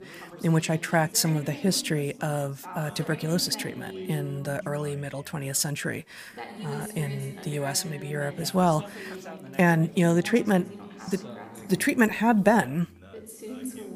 in which i tracked some of the history of uh, tuberculosis treatment in the early middle 20th century uh, in the us and maybe europe as well and you know the treatment the, the treatment had been